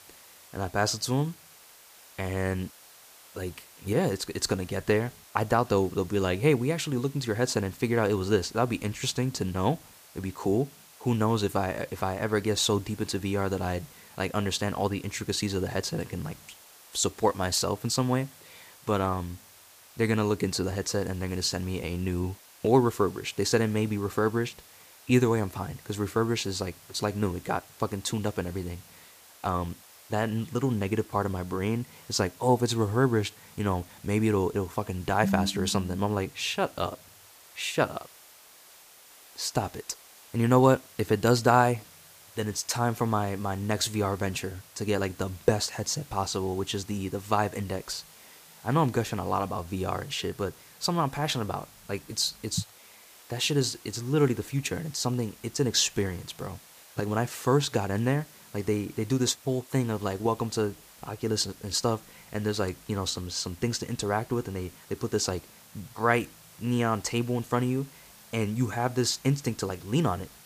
and I pass it to him, and like yeah, it's it's gonna get there. I doubt though they'll, they'll be like, hey, we actually looked into your headset and figured out it was this. That'd be interesting to know. It'd be cool. Who knows if I if I ever get so deep into VR that I would like understand all the intricacies of the headset and can like support myself in some way, but um they're gonna look into the headset and they're gonna send me a new or refurbished. They said it may be refurbished. Either way, I'm fine. Cause refurbished is like it's like new. It got fucking tuned up and everything. Um, that n- little negative part of my brain is like, oh, if it's refurbished, you know, maybe it'll it'll fucking die faster or something. But I'm like, shut up, shut up, stop it. And you know what? If it does die, then it's time for my my next VR venture to get like the best headset possible, which is the the Vibe Index. I know I'm gushing a lot about VR and shit, but it's something I'm passionate about. Like it's it's that shit is, it's literally the future, and it's something, it's an experience, bro, like, when I first got in there, like, they, they do this whole thing of, like, welcome to Oculus and stuff, and there's, like, you know, some, some things to interact with, and they, they put this, like, bright neon table in front of you, and you have this instinct to, like, lean on it,